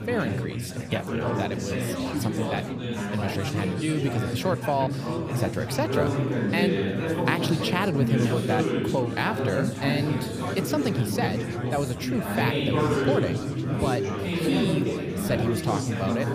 fare increase, and yeah. you know that it was something that administration had to do because of the shortfall, et cetera, et cetera, and actually chatted with him about that quote after and it's something he said that was a true fact that we were reporting but he said he was talking about it